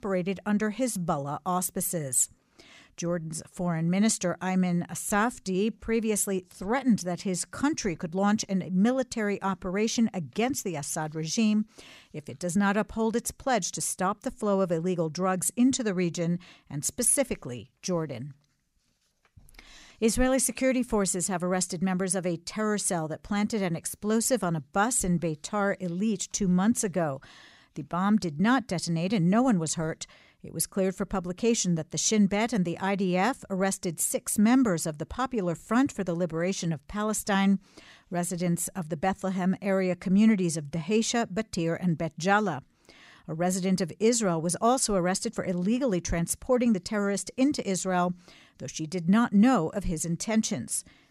under Hezbollah auspices. Jordan's foreign minister Ayman Asafdi previously threatened that his country could launch a military operation against the Assad regime if it does not uphold its pledge to stop the flow of illegal drugs into the region and specifically Jordan. Israeli security forces have arrested members of a terror cell that planted an explosive on a bus in Beitar Elite two months ago. The bomb did not detonate and no one was hurt. It was cleared for publication that the Shin Bet and the IDF arrested six members of the Popular Front for the Liberation of Palestine, residents of the Bethlehem area communities of Dehesha, Batir, and Betjala. A resident of Israel was also arrested for illegally transporting the terrorist into Israel, though she did not know of his intentions.